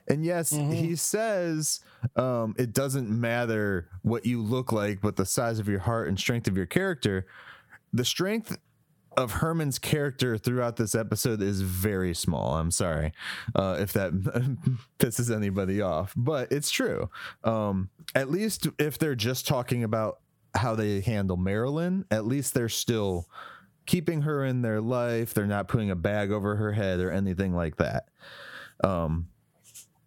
and yes mm-hmm. he says um, it doesn't matter what you look like, but the size of your heart and strength of your character, the strength of Herman's character throughout this episode is very small. I'm sorry, uh, if that pisses anybody off. But it's true. Um, at least if they're just talking about how they handle Marilyn, at least they're still keeping her in their life. They're not putting a bag over her head or anything like that. Um